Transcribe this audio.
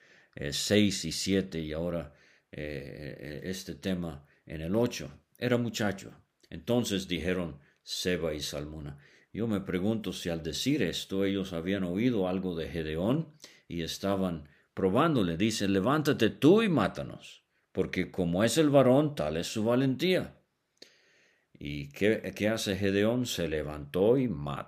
6 y 7. Y ahora este tema... En el ocho era muchacho. Entonces dijeron Seba y Salmuna. Yo me pregunto si al decir esto ellos habían oído algo de Gedeón y estaban probándole. Dice levántate tú y mátanos, porque como es el varón tal es su valentía. Y qué, qué hace Gedeón se levantó y